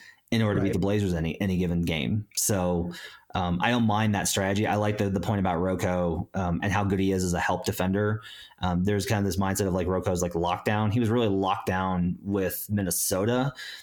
right. to beat the Blazers any any given game. So um, I don't mind that strategy. I like the, the point about Roko um, and how good he is as a help defender. Um, there's kind of this mindset of like Roko's like lockdown. He was really locked down with Minnesota.